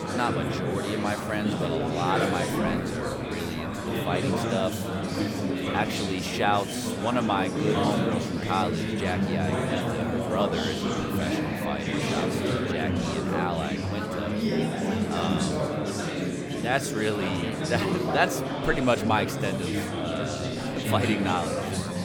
not majority of my friends, but a lot of my friends are really into the fighting stuff. Actually, shouts one of my good homegirls from college, Jackie Iaquinta. Her brother is a professional fighter. Shouts to Jackie and Ally Iaquinta. Um, that's really that. That's pretty much my extent of uh fighting knowledge. Just